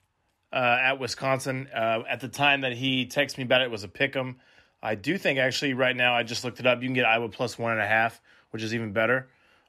at Wisconsin. Uh, at the time that he texted me about it, it was a pick'em. I do think actually right now, I just looked it up, you can get Iowa plus one and a half, which is even better.